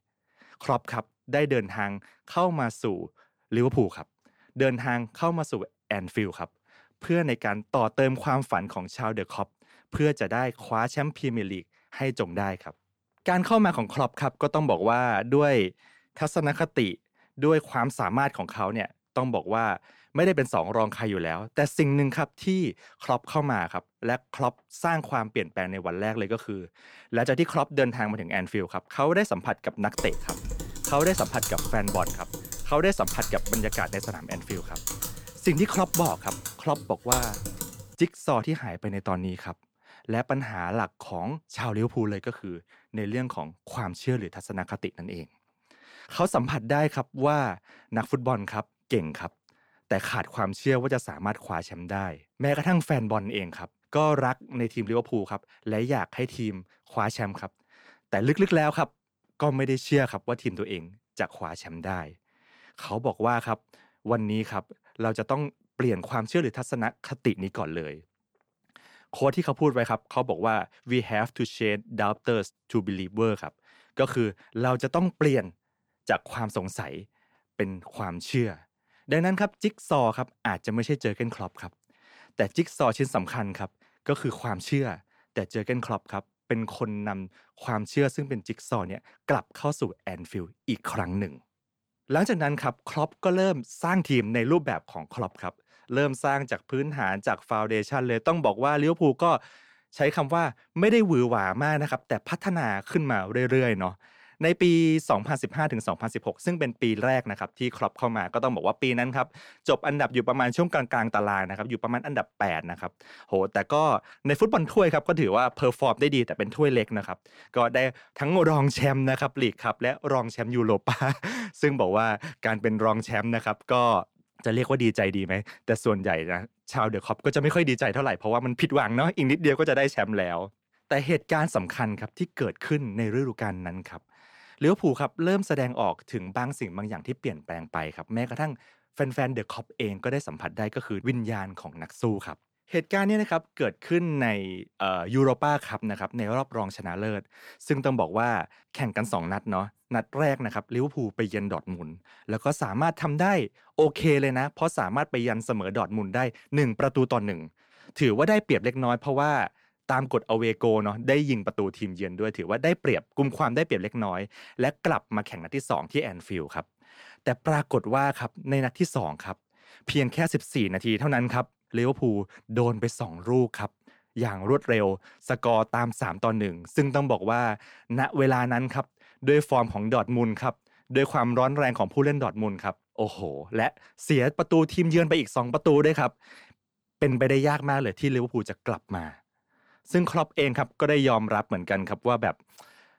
ครอปครับได้เดินทางเข้ามาสู่ิเวอร์พ o ูลครับเดินทางเข้ามาสู่แอนฟิลด์ครับเพื่อในการต่อเติมความฝันของชาวเดอะคอปเพื่อจะได้คว้าแชมป์พรีเมียร์ลีกให้จงได้ครับการเข้ามาของค r อปครับก็ต้องบอกว่าด้วยทัศนคติด้วยความสามารถของเขาเนี่ยต้องบอกว่าไม่ได้เป็นสองรองใครอยู่แล้วแต่สิ่งหนึ่งครับที่ครอปเข้ามาครับและครอปสร้างความเปลี่ยนแปลงในวันแรกเลยก็คือหลังจากที่ครอปเดินทางมาถึงแอนฟิลด์ครับเขาได้สัมผัสกับนักเตะครับเขาได้สัม ผ <scrap-> ัส ก gelen- ับแฟนบอลครับเขาได้สัมผัสกับบรรยากาศในสนามแอนฟิลด์ครับสิ่งที่ครอปบอกครับครอปบอกว่าจิกซอที่หายไปในตอนนี้ครับและปัญหาหลักของชาวเรวพูลเลยก็คือในเรื่องของความเชื่อหรือทัศนคตินั่นเองเขาสัมผัสได้ครับว่านักฟุตบอลครับเก่งครับแต่ขาดความเชื่อว่าจะสามารถคว้าแชมป์ได้แม้กระทั่งแฟนบอลเองครับก็รักในทีมเรวพูลครับและอยากให้ทีมคว้าแชมป์ครับแต่ลึกๆแล้วครับก็ไม่ได้เชื่อครับว่าทีมตัวเองจะคว้าแชมป์ได้เขาบอกว่าครับวันนี้ครับเราจะต้องเปลี่ยนความเชื่อหรือทัศนคตินี้ก่อนเลยโค้ดที่เขาพูดไว้ครับเขาบอกว่า we have to change doubters to believers ครับก็คือเราจะต้องเปลี่ยนจากความสงสัยเป็นความเชื่อดังนั้นครับจิ๊กซอครับอาจจะไม่ใช่เจอเกนครอปครับแต่จิ๊กซอชิ้นสำคัญครับก็คือความเชื่อแต่เจอเกนครับเป็นคนนาความเชื่อซึ่งเป็นจิ๊กซอเนี่ยกลับเข้าสู่แอนฟิลดอีกครั้งหนึ่งหลังจากนั้นครับครอปก็เริ่มสร้างทีมในรูปแบบของครอปครับเริ่มสร้างจากพื้นฐานจากฟาวเดชันเลยต้องบอกว่าลิวอพูก็ใช้คําว่าไม่ได้วือหวามากนะครับแต่พัฒนาขึ้นมาเรื่อยๆเนาะในปี2 0 1 5ถึงซึ่งเป็นปีแรกนะครับที่ครอบเข้ามาก็ต้องบอกว่าปีนั้นครับจบอันดับอยู่ประมาณช่วงกลางๆตารางนะครับอยู่ประมาณอันดับ8นะครับโห oh, แต่ก็ในฟุตบอลถ้วยครับก็ถือว่าเพอร์ฟอร์มได้ดีแต่เป็นถ้วยเล็กนะครับก็ได้ทั้งรองแชมป์นะครับลีกครับและรองแชมป์ยูโรป ซึ่งบอกว่าการเป็นรองแชมป์นะครับก็จะเรียกว่าดีใจดีไหมแต่ส่วนใหญ่นะชาวเดอะคอปก็จะไม่ค่อยดีใจเท่าไหร่เพราะว่ามันผิดหวงนะังเนาะอีกนิดเดียวก็จะได้แชมป์แล้วแต่เหตุการณ์สําคัญครับที่เกิดขึ้นในฤดูกาลนั้นครับลิวปูครับเริ่มแสดงออกถึงบางสิ่งบางอย่างที่เปลี่ยนแปลงไปครับแม้กระทั่งแฟนๆเดอะคอปเองก็ได้สัมผัสได้ก็คือวิญญาณของนักสู้ครับเหตุการณ์นี้นะครับเกิดขึ้นในยูโรป้าครับนะครับในรอบรองชนะเลิศซึ่งต้องบอกว่าแข่งกัน2นัดเนาะนัดแรกนะครับลิวพูไปเยอนดอดมุนแล้วก็สามารถทําได้โอเคเลยนะเพราะสามารถไปยันเสมอดอดมุลได้1ประตูต่อหนึ่งถือว่าได้เปรียบเล็กน้อยเพราะว่าตามกดอเวโกเนาะได้ย ิงประตูท ีมเยือนด้วยถือว่าได้เปรียบกุมความได้เปรียบเล็กน้อยและกลับมาแข่งนัดที่2ที่แอนฟิลครับแต่ปรากฏว่าครับในนัดที่2ครับเพียงแค่14นาทีเท่านั้นครับเรียวพูโดนไป2รูครับอย่างรวดเร็วสกอร์ตาม3ต่อหนึ่งซึ่งต้องบอกว่าณเวลานั้นครับด้วยฟอร์มของดอดมูลครับด้วยความร้อนแรงของผู้เล่นดอดมูลครับโอ้โหและเสียประตูทีมเยือนไปอีก2ประตูด้วยครับเป็นไปได้ยากมากเลยที่เวอร์พูจะกลับมาซึ่งครอบเองครับก็ได้ยอมรับเหมือนกันครับว่าแบบ